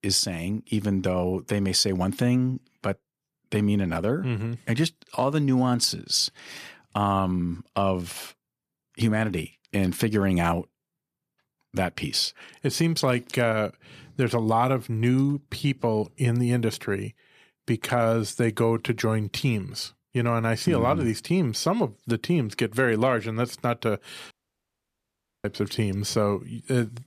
is saying, even though they may say one thing, but they mean another. Mm-hmm. And just all the nuances um, of humanity and figuring out that piece it seems like uh, there's a lot of new people in the industry because they go to join teams you know and i see mm. a lot of these teams some of the teams get very large and that's not to types of teams so uh,